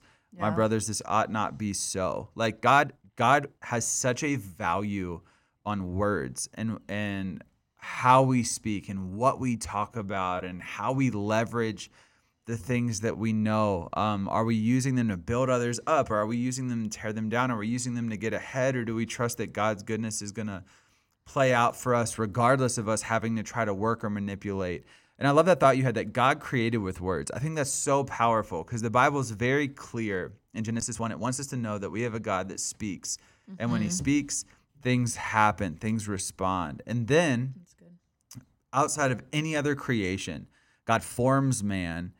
Yeah. My brothers, this ought not be so. Like God, God has such a value on words, and and. How we speak and what we talk about and how we leverage the things that we know. Um, are we using them to build others up? or are we using them to tear them down? Are we using them to get ahead, or do we trust that God's goodness is gonna play out for us regardless of us having to try to work or manipulate? And I love that thought you had that God created with words. I think that's so powerful because the Bible is very clear in Genesis one, it wants us to know that we have a God that speaks. Mm-hmm. And when he speaks, things happen. Things respond. And then, Outside of any other creation, God forms man,